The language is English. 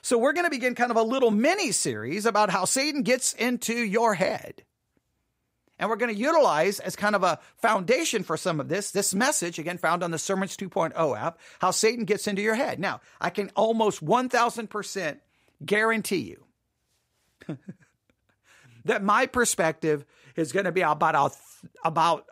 So, we're going to begin kind of a little mini series about how Satan gets into your head. And we're going to utilize as kind of a foundation for some of this, this message, again, found on the Sermons 2.0 app, how Satan gets into your head. Now, I can almost 1000% guarantee you. That my perspective is going to be about a, th- about